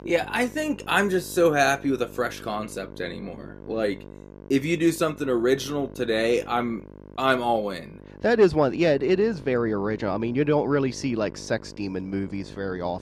Yeah I think I'm just so happy with a fresh concept anymore like if you do something original today I'm I'm all in That is one Yeah it, it is very original I mean you don't really see like sex demon movies very